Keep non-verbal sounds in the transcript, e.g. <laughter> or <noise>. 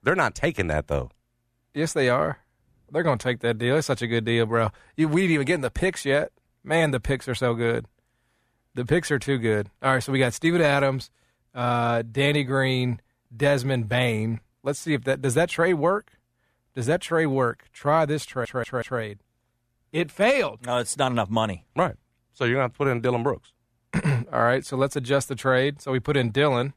They're not taking that, though. Yes, they are. They're going to take that deal. It's such a good deal, bro. We haven't even getting the picks yet. Man, the picks are so good. The picks are too good. All right, so we got Steven Adams, uh, Danny Green, Desmond Bain. Let's see if that does that trade work? Does that trade work? Try this trade. It failed. No, it's not enough money. Right. So you're going to have to put in Dylan Brooks. <clears throat> All right, so let's adjust the trade. So we put in Dylan.